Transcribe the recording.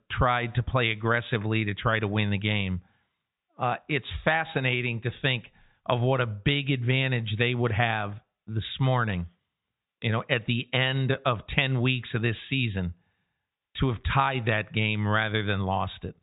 tried to play aggressively to try to win the game. Uh, it's fascinating to think of what a big advantage they would have this morning, you know, at the end of 10 weeks of this season to have tied that game rather than lost it.